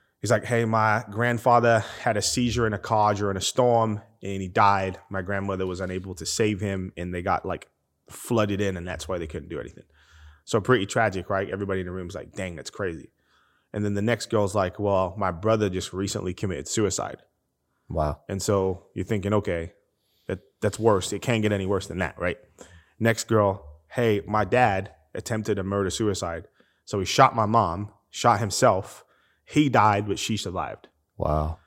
He's like, Hey, my grandfather had a seizure in a car or in a storm and he died. My grandmother was unable to save him and they got like flooded in and that's why they couldn't do anything. So pretty tragic, right? Everybody in the room is like, Dang, that's crazy. And then the next girl's like, Well, my brother just recently committed suicide. Wow. And so you're thinking, okay. That's worse. It can't get any worse than that, right? Next girl, hey, my dad attempted a murder suicide. So he shot my mom, shot himself. He died, but she survived. Wow.